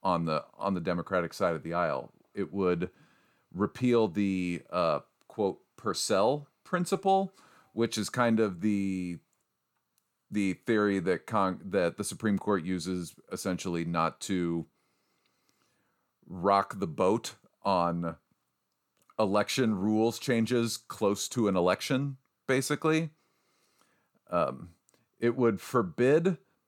on the on the democratic side of the aisle. It would repeal the uh, quote Purcell principle, which is kind of the the theory that Cong- that the Supreme Court uses essentially not to rock the boat on, Election rules changes close to an election, basically. Um, it would forbid